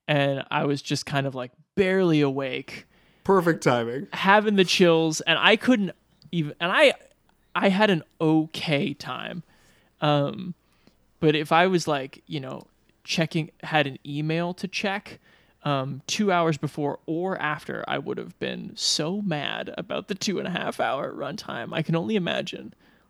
and I was just kind of like barely awake. Perfect timing, having the chills, and I couldn't even. And I, I had an okay time. Um, but if I was like you know checking, had an email to check, um, two hours before or after, I would have been so mad about the two and a half hour runtime. I can only imagine